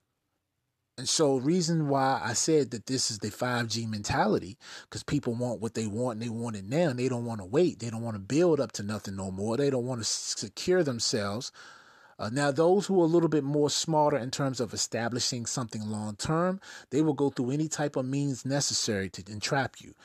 and so reason why i said that this is the 5g mentality because people want what they want and they want it now and they don't want to wait they don't want to build up to nothing no more they don't want to secure themselves uh, now those who are a little bit more smarter in terms of establishing something long term they will go through any type of means necessary to entrap you